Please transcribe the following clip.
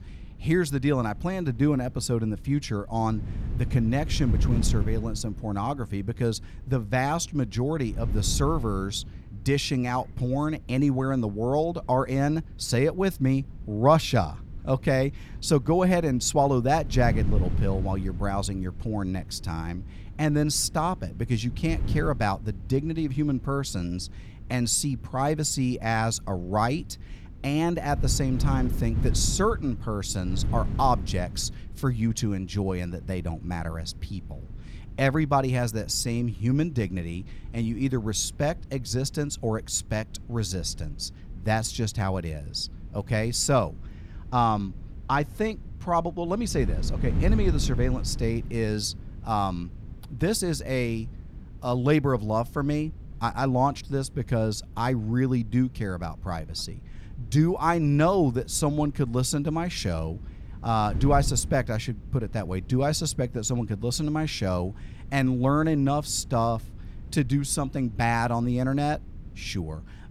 here's the deal. And I plan to do an episode in the future on the connection between surveillance and pornography because the vast majority of the servers dishing out porn anywhere in the world are in, say it with me, Russia. Okay, so go ahead and swallow that jagged little pill while you're browsing your porn next time and then stop it because you can't care about the dignity of human persons and see privacy as a right and at the same time think that certain persons are objects for you to enjoy and that they don't matter as people. Everybody has that same human dignity, and you either respect existence or expect resistance. That's just how it is. Okay, so. Um, I think probably well, let me say this. Okay, enemy of the surveillance state is um this is a a labor of love for me. I, I launched this because I really do care about privacy. Do I know that someone could listen to my show? Uh do I suspect I should put it that way, do I suspect that someone could listen to my show and learn enough stuff to do something bad on the internet? Sure,